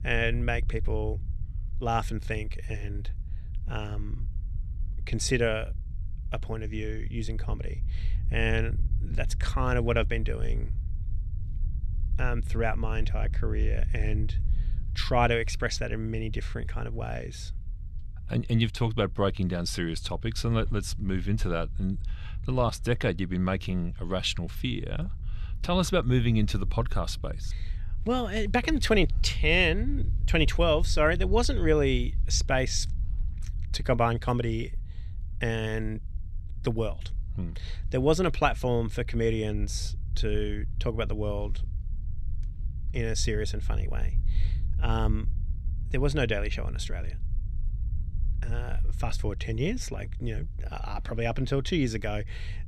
and make people laugh and think and um, consider a point of view using comedy and that's kind of what i've been doing um, throughout my entire career and try to express that in many different kind of ways. And, and you've talked about breaking down serious topics and let, let's move into that. And in the last decade you've been making a rational fear. Tell us about moving into the podcast space. Well, back in 2010, 2012, sorry, there wasn't really a space to combine comedy and the world. Hmm. There wasn't a platform for comedians to talk about the world in a serious and funny way. Um, there was no daily show in Australia. Uh, fast forward 10 years, like, you know, uh, probably up until two years ago,